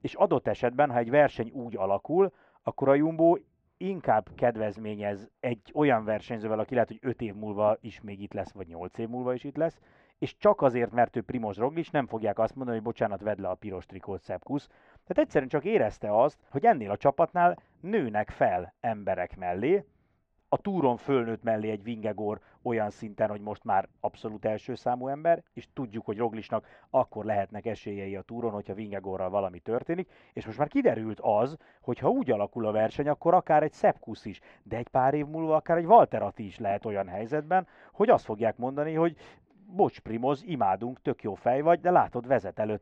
és adott esetben, ha egy verseny úgy alakul, akkor a Jumbo inkább kedvezményez egy olyan versenyzővel, aki lehet, hogy 5 év múlva is még itt lesz, vagy 8 év múlva is itt lesz, és csak azért, mert ő primos roggis, nem fogják azt mondani, hogy bocsánat, vedd le a piros trikót, szepkusz. Tehát egyszerűen csak érezte azt, hogy ennél a csapatnál nőnek fel emberek mellé, a túron fölnőtt mellé egy Vingegor olyan szinten, hogy most már abszolút első számú ember, és tudjuk, hogy Roglisnak akkor lehetnek esélyei a túron, hogyha Vingegorral valami történik, és most már kiderült az, hogy ha úgy alakul a verseny, akkor akár egy Szepkusz is, de egy pár év múlva akár egy Walterati is lehet olyan helyzetben, hogy azt fogják mondani, hogy Bocs, Primoz, imádunk, tök jó fej vagy, de látod, vezet